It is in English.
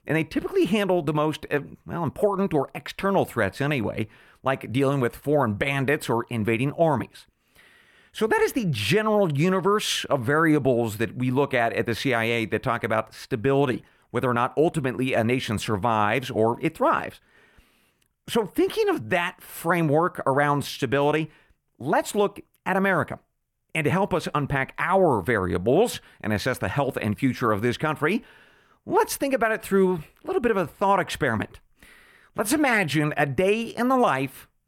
And they typically handle the most well, important or external threats anyway, like dealing with foreign bandits or invading armies. So, that is the general universe of variables that we look at at the CIA that talk about stability, whether or not ultimately a nation survives or it thrives. So, thinking of that framework around stability, let's look at America. And to help us unpack our variables and assess the health and future of this country, Let's think about it through a little bit of a thought experiment. Let's imagine a day in the life